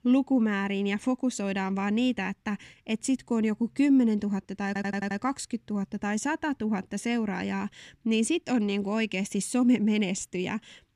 lukumääriin ja fokusoidaan vaan niitä, että et sitten kun on joku 10 000 tai 20 000 tai 100 000 seuraajaa, niin sitten on niinku oikeasti somemenestyjä.